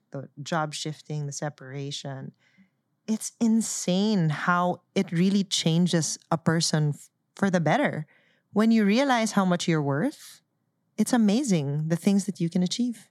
The job shifting, the separation. It's insane how it really changes a person for the better. When you realize how much you're worth, it's amazing the things that you can achieve.